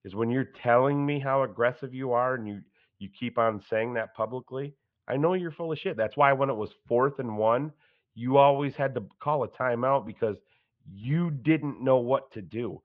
is when you're telling me how aggressive you are, and you you keep on saying that publicly. I know you're full of shit. That's why when it was fourth and one, you always had to call a timeout because you didn't know what to do.